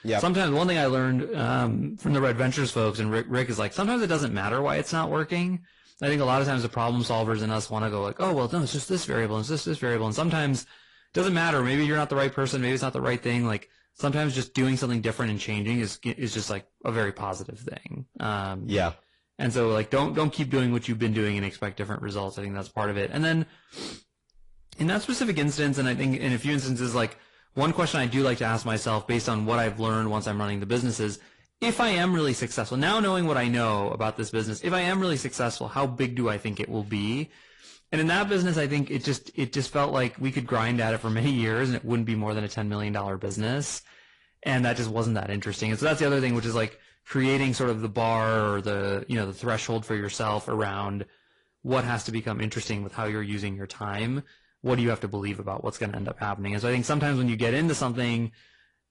yep. sometimes one thing i learned um from the red ventures folks and rick rick is like sometimes it doesn't matter why it's not working i think a lot of times the problem solvers in us want to go like oh well no it's just this variable and it's just this variable and sometimes it doesn't matter maybe you're not the right person maybe it's not the right thing like Sometimes just doing something different and changing is is just like a very positive thing. Um, yeah, and so like don't don't keep doing what you've been doing and expect different results. I think that's part of it. And then in that specific instance, and I think in a few instances, like one question I do like to ask myself based on what I've learned once I'm running the business is: if I am really successful now, knowing what I know about this business, if I am really successful, how big do I think it will be? And in that business, I think it just it just felt like we could grind at it for many years and it wouldn't be more than a ten million dollar business. And that just wasn't that interesting. And so that's the other thing, which is like creating sort of the bar or the you know, the threshold for yourself around what has to become interesting with how you're using your time. What do you have to believe about what's going to end up happening? And so I think sometimes when you get into something,